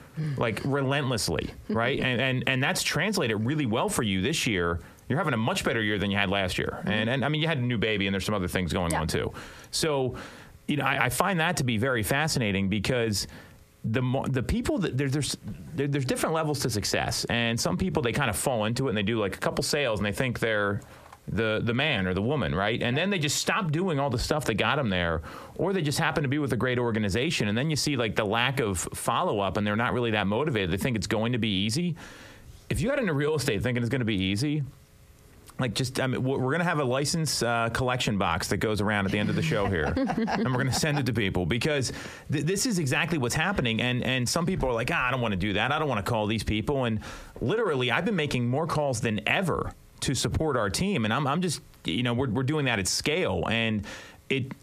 like relentlessly, right? Mm-hmm. And, and and that's translated really well for you this year. You're having a much better year than you had last year, mm-hmm. and, and I mean you had a new baby, and there's some other things going yeah. on too. So, you know, I, I find that to be very fascinating because the the people that there, there's. There's different levels to success, and some people they kind of fall into it, and they do like a couple sales, and they think they're the the man or the woman, right? And yeah. then they just stop doing all the stuff that got them there, or they just happen to be with a great organization, and then you see like the lack of follow up, and they're not really that motivated. They think it's going to be easy. If you got into real estate thinking it's going to be easy, like just I mean we're gonna have a license uh, collection box that goes around at the end of the show here, and we're gonna send it to people because. This is exactly what's happening, and and some people are like, "Ah, I don't want to do that. I don't want to call these people. And literally, I've been making more calls than ever to support our team. And I'm I'm just you know we're we're doing that at scale, and it